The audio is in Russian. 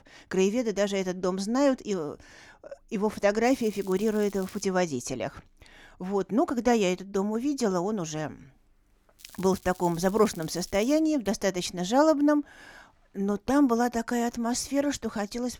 Краеведы даже этот дом знают, и его фотография фигурирует в путеводителях. Вот. Но когда я этот дом увидела, он уже был в таком заброшенном состоянии, в достаточно жалобном, но там была такая атмосфера, что